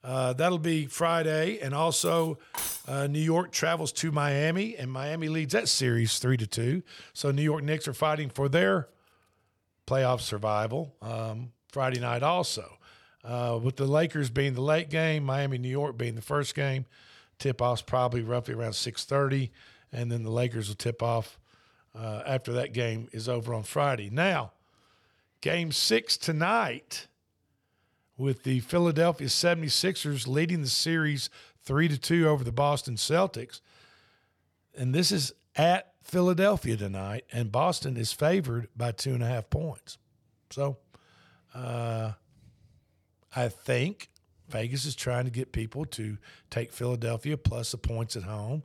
Uh, that'll be Friday, and also uh, New York travels to Miami, and Miami leads that series three to two. So New York Knicks are fighting for their playoff survival. Um, Friday night, also uh, with the Lakers being the late game, Miami New York being the first game. Tip off probably roughly around six thirty, and then the Lakers will tip off uh, after that game is over on Friday. Now, Game Six tonight with the philadelphia 76ers leading the series three to two over the boston celtics and this is at philadelphia tonight and boston is favored by two and a half points so uh, i think vegas is trying to get people to take philadelphia plus the points at home